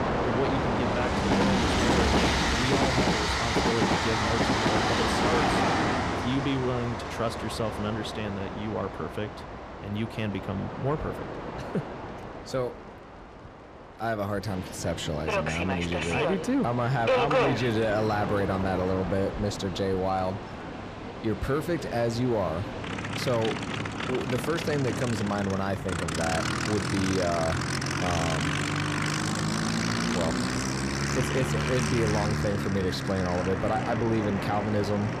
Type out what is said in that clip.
the what you can give back to the world is more. Like we all have a responsibility to give more to the world, but it starts. With you, be willing to trust yourself and understand that you are perfect, and you can become more perfect. so, I have a hard time conceptualizing that. I'm gonna need you to. I do too. I'm gonna have. I'm gonna need you to elaborate on that a little bit, Mr. Jay Wild. You're perfect as you are. So, w- the first thing that comes to mind when I think of that would be, uh, um, well, it's it's it'd be a long thing for me to explain all of it. But I, I believe in Calvinism.